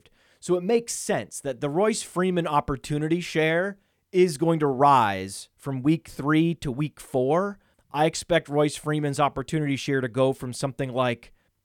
So it makes sense that the Royce Freeman opportunity share is going to rise from week three to week four. I expect Royce Freeman's opportunity share to go from something like